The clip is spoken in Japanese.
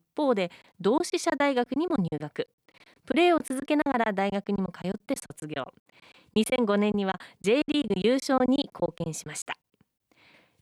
方で、同志社大学にも入学。プレーを続けながら大学にも通って卒業。2005年には J リーグ優勝に貢献しました。